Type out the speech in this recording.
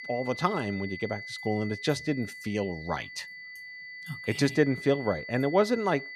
all the time when you get back to school and it just didn't feel right okay. it just didn't feel right and it wasn't like